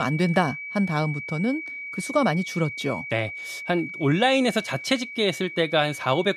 안 된다 한 다음부터는 그 수가 많이 줄었죠. 네. 한 온라인에서 자체 집계했을 때가 한